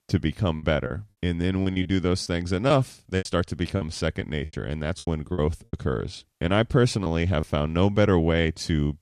to become better. And then when you do those things enough, they start to become second nature. And that's when growth occurs. And I personally have found no better way to